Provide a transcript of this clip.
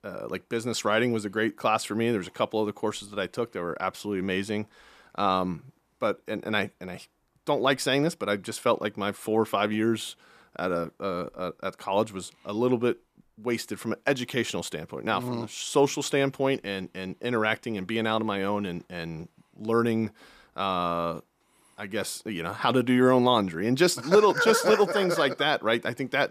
like business writing was a great class for me There's a couple other courses that i took that were absolutely amazing um, but and, and i and i don't like saying this but i just felt like my four or five years at a, uh, at college was a little bit wasted from an educational standpoint. Now mm-hmm. from a social standpoint and, and interacting and being out on my own and, and learning, uh, I guess, you know, how to do your own laundry and just little, just little things like that. Right. I think that,